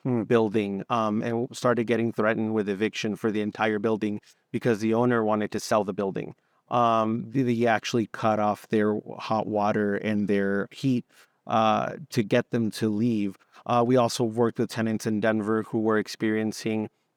hmm. building um, and started getting threatened with eviction for the entire building because the owner wanted to sell the building. Um, they actually cut off their hot water and their heat uh, to get them to leave. Uh, we also worked with tenants in Denver who were experiencing